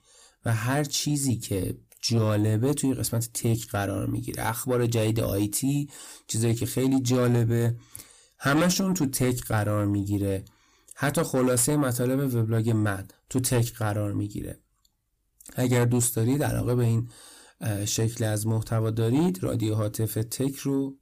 و هر چیزی که جالبه توی قسمت تک قرار میگیره اخبار جدید آیتی چیزایی که خیلی جالبه همشون تو تک قرار میگیره حتی خلاصه مطالب وبلاگ من تو تک قرار میگیره اگر دوست دارید علاقه به این شکل از محتوا دارید رادیو هاتف تک رو